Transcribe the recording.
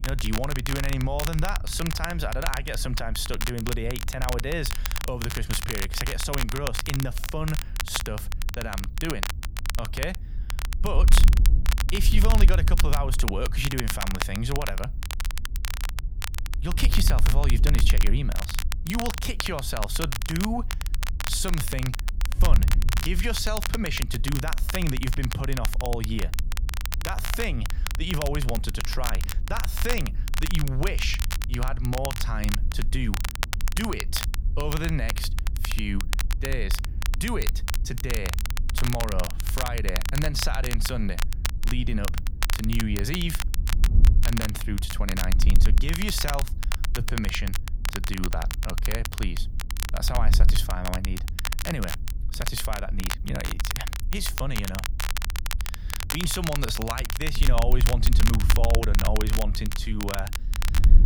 know, do you want to be doing any more than that? Sometimes, I don't know, I get sometimes stuck doing bloody eight, 10 hour days over the Christmas period because I get so engrossed in the fun stuff that I'm doing. Okay. But. If you've only got a couple of hours to work because you're doing family things or whatever, you'll kick yourself if all you've done is check your emails. You will kick yourself. So do something fun. Give yourself permission to do that thing that you've been putting off all year, that thing that you've always wanted to try, that thing that you wish you had more time to do. Do it over the next few days. Do it today, tomorrow, Friday, and then Saturday and Sunday leading up to new year's eve and then through to 2019 so give yourself the permission to do that okay please that's how i satisfy my need anyway satisfy that need you know it's, it's funny you know being someone that's like this you know always wanting to move forward and always wanting to uh,